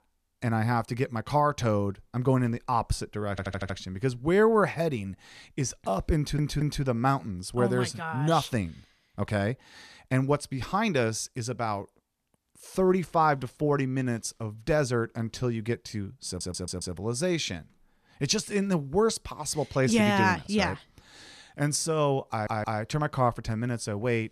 and I have to get my car towed, I'm going in the opposite direction because where we're heading is up into the mountains where oh there's gosh. nothing okay and what's behind us is about, 35 to 40 minutes of desert until you get to civilization it's just in the worst possible place yeah, to be doing this, yeah yeah right? and so i turn my car off for 10 minutes so i wait